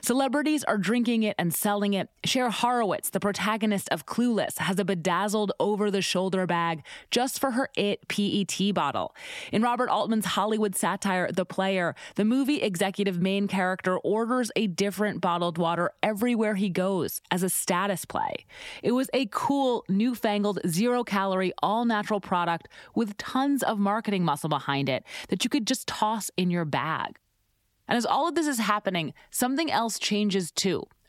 Celebrities are drinking it and selling it. Cher Horowitz, the protagonist of Clueless, has a bedazzled over the shoulder bag just for her it PET bottle. In Robert Altman's Hollywood satire, The Player, the movie executive main character orders a different bottled water everywhere he goes as a status play. It was a cool, newfangled, zero calorie, all natural product with tons of marketing muscle behind it that you could. Just toss in your bag. And as all of this is happening, something else changes too